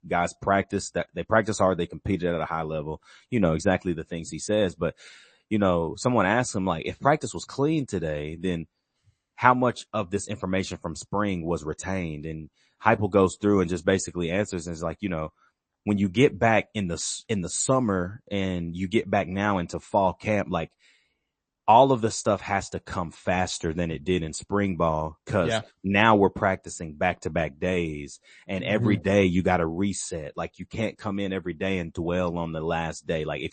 guys practiced that they practiced hard, they competed at a high level. You know, exactly the things he says. But, you know, someone asked him, like, if practice was clean today, then how much of this information from spring was retained and hypo goes through and just basically answers and is like you know when you get back in the in the summer and you get back now into fall camp like all of the stuff has to come faster than it did in spring ball, cause yeah. now we're practicing back to back days, and mm-hmm. every day you got to reset. Like you can't come in every day and dwell on the last day. Like if